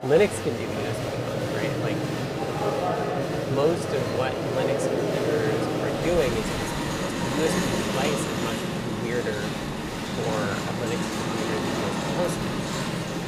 Linux can do USB host, right? Like most of what Linux computers are doing is USB host. USB device is much weirder for a Linux computer than USB host is.